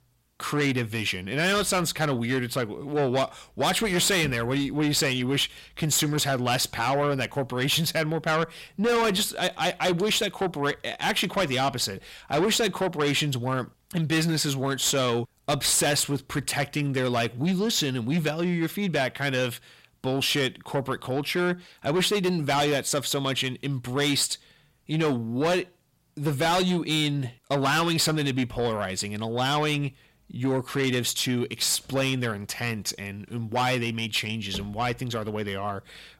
creative vision. And I know it sounds kind of weird. It's like, well, wha- watch what you're saying there. What are, you, what are you saying? You wish consumers had less power and that corporations had more power? No, I just I I, I wish that corporate actually quite the opposite. I wish that corporations weren't and businesses weren't so. Obsessed with protecting their, like, we listen and we value your feedback kind of bullshit corporate culture. I wish they didn't value that stuff so much and embraced, you know, what the value in allowing something to be polarizing and allowing. Your creatives to explain their intent and, and why they made changes and why things are the way they are,